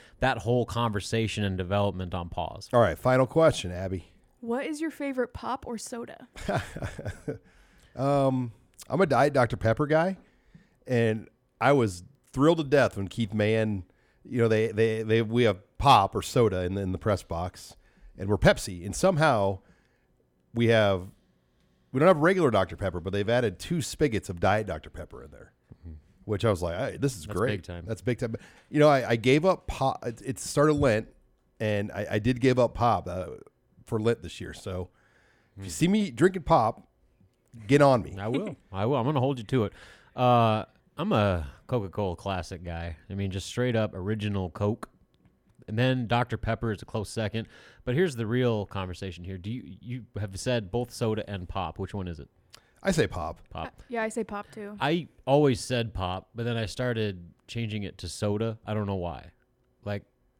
that whole conversation and development on pause. All right, final question, Abby. What is your favorite pop or soda um, I'm a diet Dr. Pepper guy, and I was thrilled to death when keith Mann you know they they, they we have pop or soda in, in the press box, and we're Pepsi, and somehow we have we don't have regular Dr. Pepper, but they've added two spigots of diet Dr. Pepper in there, mm-hmm. which I was like, hey, this is that's great That's big time that's big time but, you know I, I gave up pop it, it started lent and I, I did give up pop. Uh, for lit this year. So, if you see me drinking pop, get on me. I will. I will. I'm going to hold you to it. Uh, I'm a Coca-Cola classic guy. I mean, just straight up original Coke. And then Dr Pepper is a close second. But here's the real conversation here. Do you you have said both soda and pop? Which one is it? I say pop. Pop. Uh, yeah, I say pop, too. I always said pop, but then I started changing it to soda. I don't know why. Like